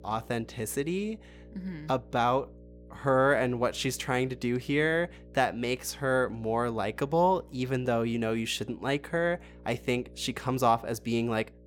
authenticity mm-hmm. about her and what she's trying to do here that makes her more likable even though you know you shouldn't like her. I think she comes off as being like